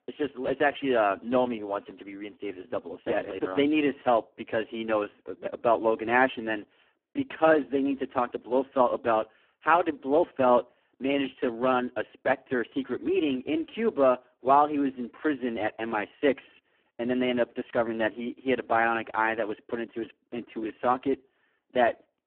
It's just it's actually uh, Nomi who wants him to be reinstated as 007 yeah, later on. Yeah, but they need his help because he knows about Logan Ash and then because they need to talk to Blofeld about how did Blofeld manage to run a Spectre secret meeting in Cuba while he was in prison at MI6 and then they end up discovering that he he had a bionic eye that was put into his into his socket that